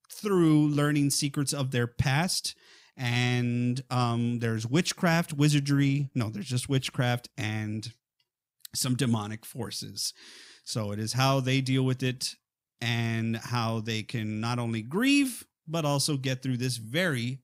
through learning secrets of their past and um, there's witchcraft wizardry no there's just witchcraft and some demonic forces so it is how they deal with it and how they can not only grieve but also get through this very